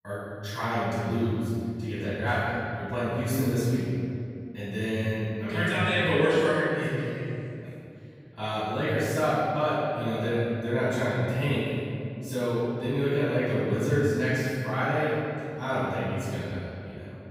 are trying to lose to get that draft pick you're playing houston this week and then i mean turns out they have the worst record in the nba uh the lakers suck but you know they they're not trying to tank so then you look at like the Wizards next Friday. I don't think he's gonna, you know.